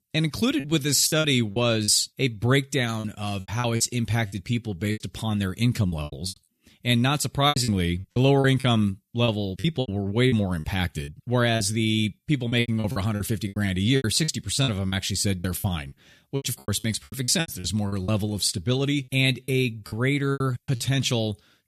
And included with this study was a breakdown of how it's impacted people based upon their income levels. And not surprisingly, the lower income level people were way more impacted. Whereas the people making over 150 grand a year, 60% of them actually said they're fine, which of course makes perfect sense. There's more level of stability and a greater potential